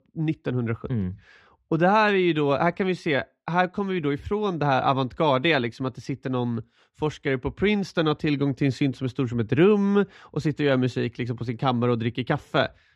Mm. Och det här är ju då, här kan vi se, här kommer vi då ifrån det här avantgardiga. Liksom att det sitter någon forskare på Princeton och har tillgång till en synt som är stor som ett rum och sitter och gör musik liksom på sin kammare och dricker kaffe.